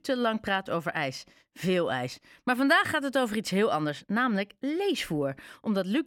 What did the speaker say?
praat over ijs. Veel ijs. Maar vandaag gaat het over iets heel anders, namelijk leesvoer. Omdat Luc